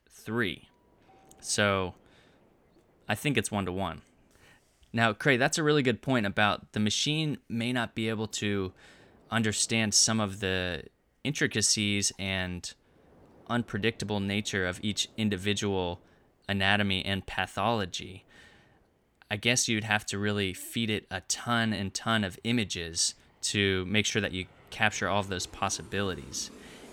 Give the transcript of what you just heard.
0.83. So I think it's one to one. Now, Craig, that's a really good point about the machine may not be able to understand some of the intricacies and unpredictable nature of each individual anatomy and pathology. I guess you'd have to really feed it a ton and ton of images to make sure that you capture all of those possibilities